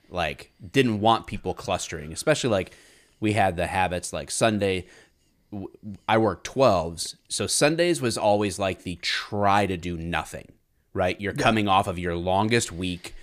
like didn't want people clustering especially like we had the habits like Sunday I worked 12s so Sundays was always like the try to do nothing right you're coming yeah. off of your longest week